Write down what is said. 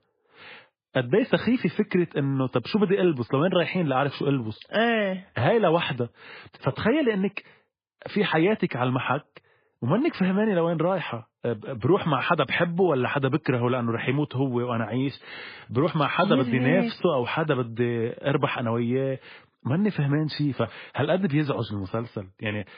قد ايه سخيفه فكره انه طب شو بدي البس لوين لو رايحين لاعرف شو البس ايه. هاي لوحدها فتخيلي انك في حياتك على المحك وما انك فهماني لوين رايحه بروح مع حدا بحبه ولا حدا بكرهه لانه رح يموت هو وانا عيش بروح مع حدا بدي نافسه ايه. او حدا بدي اربح انا وياه ماني فهمان شيء فهالقد بيزعج المسلسل يعني